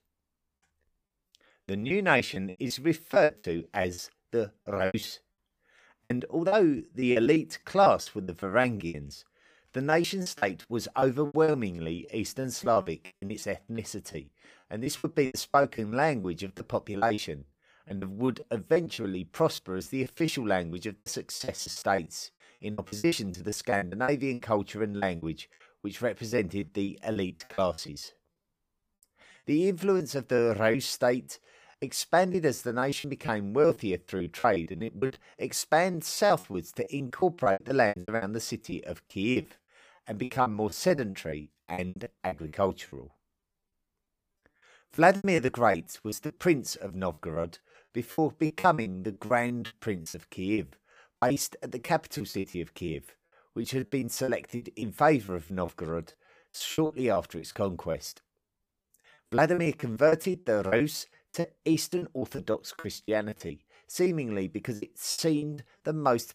The new nation is referred to as the Rus. And although the elite class were the Varangians, the nation state was overwhelmingly Eastern Slavic in its ethnicity, and this would be the spoken language of the population and would eventually prosper as the official language of the successor states, in opposition to the Scandinavian culture and language, which represented the elite classes. The influence of the Reus state. Expanded as the nation became wealthier through trade, and it would expand southwards to incorporate the lands around the city of Kiev and become more sedentary and agricultural. Vladimir the Great was the Prince of Novgorod before becoming the Grand Prince of Kiev, based at the capital city of Kiev, which had been selected in favor of Novgorod shortly after its conquest. Vladimir converted the Rus to Eastern Orthodox Christianity, seemingly because it seemed the most